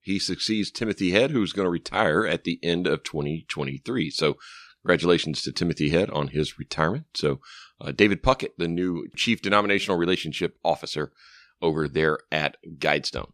He succeeds Timothy Head, who's going to retire at the end of 2023. So congratulations to Timothy Head on his retirement. So uh, David Puckett, the new chief denominational relationship officer over there at Guidestone.